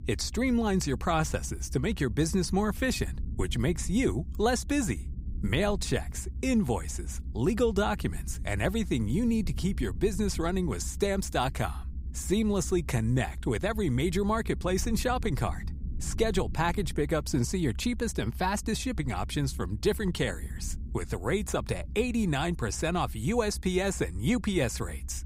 It streamlines your processes to make your business more efficient, which makes you less busy. Mail checks, invoices, legal documents, and everything you need to keep your business running with Stamps.com. Seamlessly connect with every major marketplace and shopping cart. Schedule package pickups and see your cheapest and fastest shipping options from different carriers with rates up to 89% off USPS and UPS rates